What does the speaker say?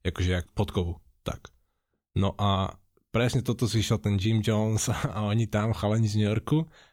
akože jak podkovu, tak. No a presne toto si šiel ten Jim Jones a oni tam chaleni z New Yorku